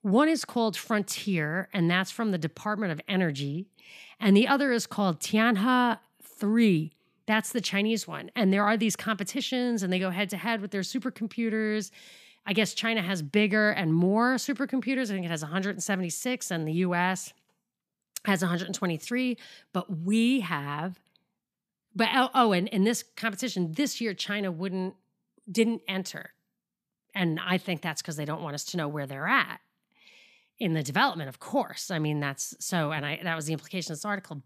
One is called Frontier, and that's from the Department of Energy. And the other is called Tianha Three. That's the Chinese one. And there are these competitions, and they go head to head with their supercomputers. I guess China has bigger and more supercomputers. I think it has 176, and the US has 123. But we have but oh, oh and in this competition this year China wouldn't didn't enter and i think that's cuz they don't want us to know where they're at in the development of course i mean that's so and i that was the implication of this article